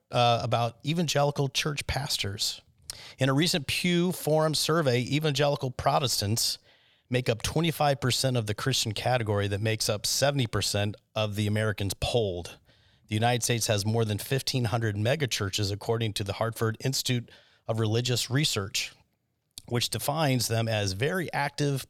about evangelical church pastors. In a recent Pew Forum survey, evangelical Protestants make up 25% of the Christian category that makes up 70% of the Americans polled. The United States has more than 1,500 megachurches, according to the Hartford Institute of Religious Research, which defines them as very active